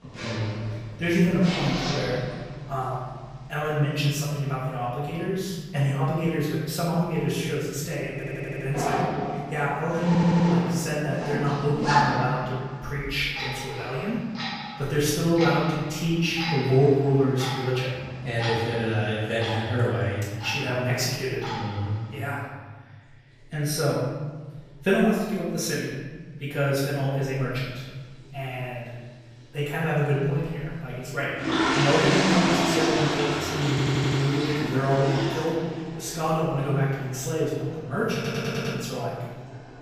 Mm-hmm. There's even a point where um Ellen mentions something about the obligators, and the obligators are some obligators chose to stay, and Vin's like, yeah, Ellen like said that they're not openly allowed to preach against rebellion, but they're still allowed to teach the Lord rulers religion. And if it uh if Vin had her way. She'd have them executed. Mm-hmm. Yeah. And so Fennel wants to give up the city because Fennel is a merchant. And they kind of have a good point here. Like, it's right. The noblemen don't necessarily want to give up the city immediately because they're all going to get killed. The ska don't want to go back to being slaves, but the merchants are like